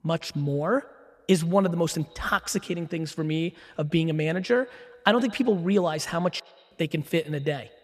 much more is one of the most intoxicating things for me of being a manager. I don't think people realize how much they can fit in a day.